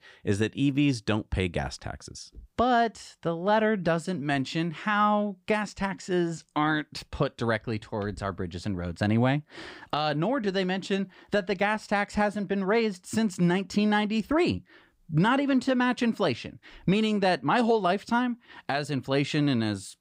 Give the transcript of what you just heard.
is that evs don't pay gas taxes but the letter doesn't mention how gas taxes aren't put directly towards our bridges and roads anyway uh, nor do they mention that the gas tax hasn't been raised since 1993 Free, not even to match inflation, meaning that my whole lifetime, as inflation and as